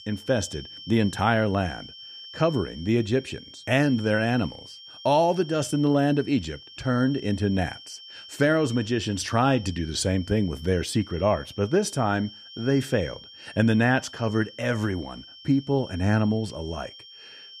infested the entire land, covering the Egyptians and their animals. All the dust in the land of Egypt turned into gnats. Pharaoh's magicians tried to do the same thing with their secret arts, but this time they failed, and the gnats covered everyone, people and animals alike.